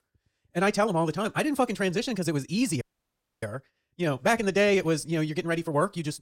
And I tell them all the time, I didn't fucking transition cuz it was easier. You know, back in the day it was, you know, you're getting ready for work, you just